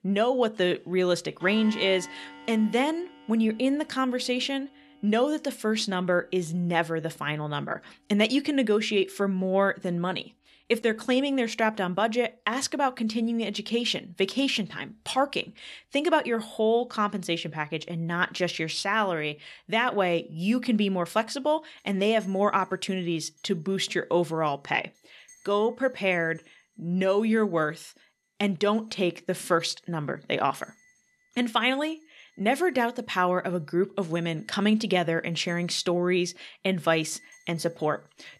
Know what the realistic range is. And then when you're in the conversation, know that the first number is never the final number and that you can negotiate for more than money. If they're claiming they're strapped on budget, ask about continuing education, vacation time, parking. Think about your whole compensation package and not just your salary. That way you can be more flexible and they have more opportunities to boost your overall pay. Go prepared know your worth and don't take the first number they offer and finally never doubt the power of a group of women coming together and sharing stories and advice and support.